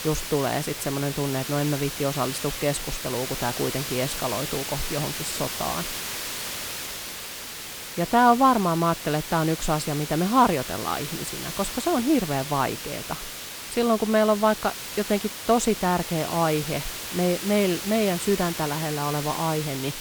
Just tulee sitten semmonen tunne, että no emme vitti osallistua keskusteluun, kun tämä kuitenkin eskaloituu kohti johonkin sotaan. Ja tämä on varmaan, mä ajattelen, että tämä on yksi asia, mitä me harjoitellaan ihmisinä, koska se on hirveän vaikeaa. Silloin kun meillä on vaikka jotenkin tosi tärkeä aihe, me, me, meidän sydäntä lähellä oleva aihe, niin